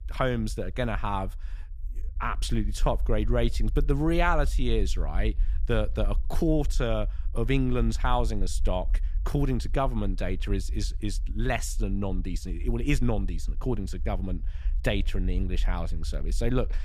homes that are gonna have absolutely top grade ratings. But the reality is, right, that, that a quarter of England's housing stock, according to government data, is, is, is less than non-decent. It, well, it is non-decent, according to government data in the English Housing Service. So look,